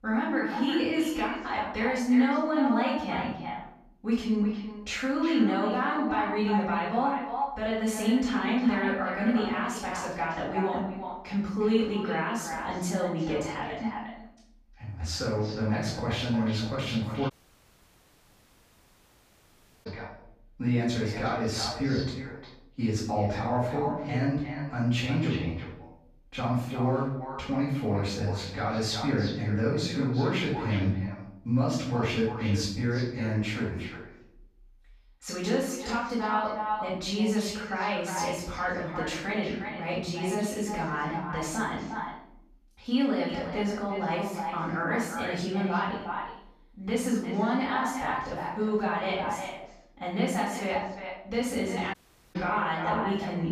remember he is god there's no one like him we can truly know God by reading the Bible, but at the same time there are going to be aspects of God that we won't completely grasp until we get to heaven. So the next question then is question 14. The answer is God is spirit. He is all-powerful and unchangeable. John 4:24 says, God is spirit and those who worship Him must worship in spirit and truth. So, we just talked about that Jesus Christ is part of the Trinity, right? Jesus is God, the Son. He lived a physical life on earth in a human body. This is one aspect of who God is. And this aspect, this is an attribute God that we can